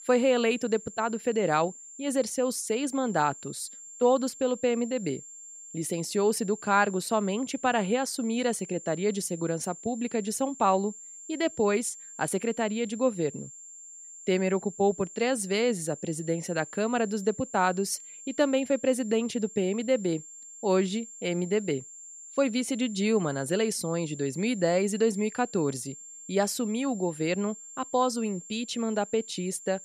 foi reeleito deputado federal e exerceu seis mandatos, todos pelo PMDB. Licenciou-se do cargo somente para reassumir a Secretaria de Segurança Pública de São Paulo e, depois, a Secretaria de Governo. Temer ocupou por três vezes a presidência da Câmara dos Deputados e também foi presidente do PMDB, hoje MDB. Foi vice de Dilma nas eleições de 2010 e 2014 e assumiu o governo após o impeachment da petista